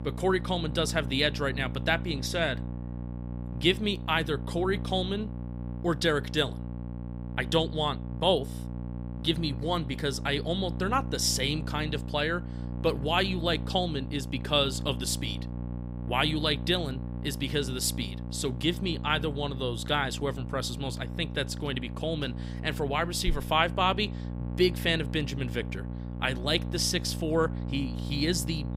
but Corey Coleman does have the edge right now but that being said give me either Corey Coleman or Derek Dillon. I don't want both give me one because I almost they're not the same kind of player. But why you like Coleman is because of the speed. Why you like Dylan is because of the speed. So give me either one of those guys, whoever impresses most. I think that's going to be Coleman. And for wide receiver five, Bobby, big fan of Benjamin Victor. I like the 6'4. He he is the